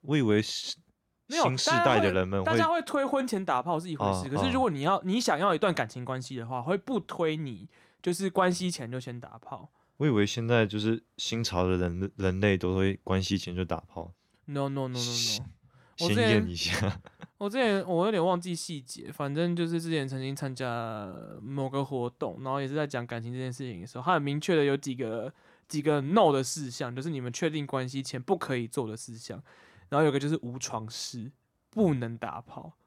我以为是新世代的人们，大家会推婚前打炮是一回事，哦、可是如果你要、哦、你想要一段感情关系的话，会不推你。就是关系前就先打炮。我以为现在就是新潮的人人类都会关系前就打炮。No no no no no，先验一下。我之前我有点忘记细节，反正就是之前曾经参加某个活动，然后也是在讲感情这件事情的时候，他很明确的有几个几个 no 的事项，就是你们确定关系前不可以做的事项。然后有个就是无床事不能打炮